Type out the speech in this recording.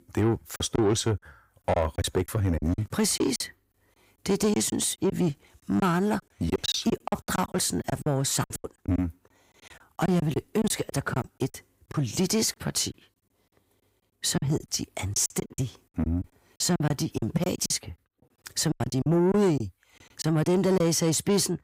det er jo forståelse og respekt for hinanden. Præcis. Det er det, jeg synes, at vi mangler. Yes. I opdragelsen af vores samfund. Mm. Og jeg ville ønske, at der kom et politisk parti som hed de anstændige, mm-hmm. som var de empatiske, som var de modige, som var dem, der lagde sig i spidsen,